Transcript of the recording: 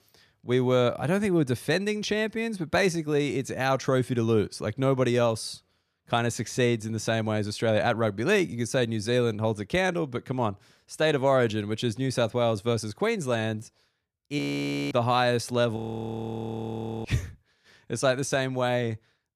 We were, I don't think we were defending champions, but basically it's our trophy to lose. Like nobody else kind of succeeds in the same way as Australia at rugby league. You could say New Zealand holds a candle, but come on, state of origin, which is New South Wales versus Queensland, is the highest level it's like the same way